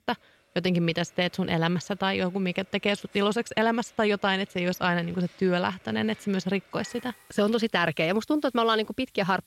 Jotenkin mitä sä teet sun elämässä tai joku mikä tekee sun iloiseksi elämässä tai jotain, että se ei olisi aina niin kuin, se työlähtöinen, että se myös rikkoisi sitä. Se on tosi tärkeä, ja musta tuntuu, että me ollaan niin kuin, pitkiä